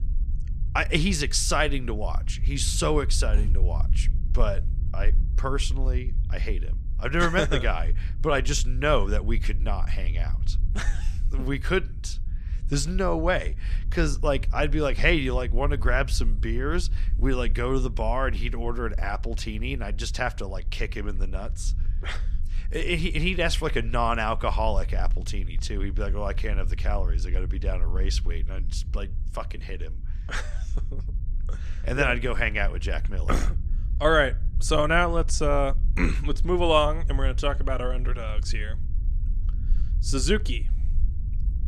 I, he's exciting to watch. He's so exciting to watch. But I personally, I hate him. I've never met the guy, but I just know that we could not hang out. We couldn't. There's no way. Cause like, I'd be like, hey, you like want to grab some beers? We like go to the bar and he'd order an Apple Tini and I'd just have to like kick him in the nuts. And he'd ask for like a non alcoholic Apple Tini too. He'd be like, oh, well, I can't have the calories. I got to be down at race weight. And I'd just like fucking hit him. And then I'd go hang out with Jack Miller. All right so now let's uh let's move along and we're gonna talk about our underdogs here suzuki